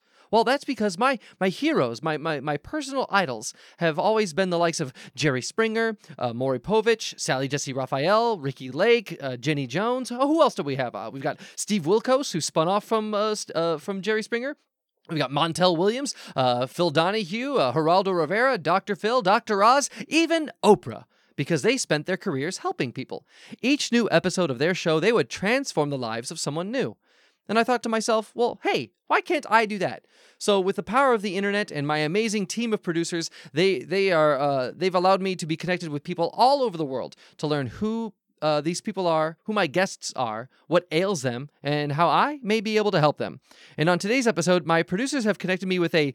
Well, that's because my, my heroes, my, my, my personal idols, have always been the likes of Jerry Springer, uh, Maury Povich, Sally Jesse Raphael, Ricky Lake, uh, Jenny Jones. Oh, who else do we have? Uh, we've got Steve Wilkos, who spun off from, uh, uh, from Jerry Springer. We've got Montel Williams, uh, Phil Donahue, uh, Geraldo Rivera, Dr. Phil, Dr. Oz, even Oprah because they spent their careers helping people each new episode of their show they would transform the lives of someone new and i thought to myself well hey why can't i do that so with the power of the internet and my amazing team of producers they they are uh, they've allowed me to be connected with people all over the world to learn who uh, these people are who my guests are, what ails them, and how I may be able to help them. And on today's episode, my producers have connected me with a